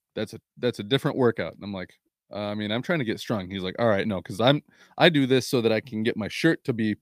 that's a that's a different workout? And I'm like, uh, I mean, I'm trying to get strong. He's like, All right, no, because I'm I do this so that I can get my shirt to be